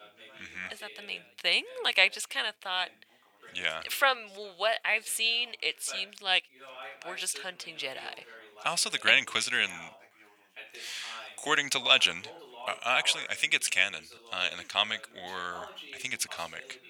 Mhm. Is that the main thing? Like I just kind of thought Yeah. From what I've seen, it seems like we're just hunting Jedi. Also the Grand and- Inquisitor and in, according to legend, uh, actually I think it's canon uh, in the mm-hmm. comic or I think it's a comic.